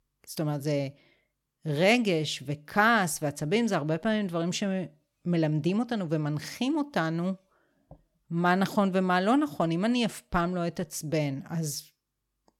זאת אומרת, זה רגש וכעס ועצבים, זה הרבה פעמים דברים שמלמדים אותנו ומנחים אותנו מה נכון ומה לא נכון. אם אני אף פעם לא אתעצבן, אז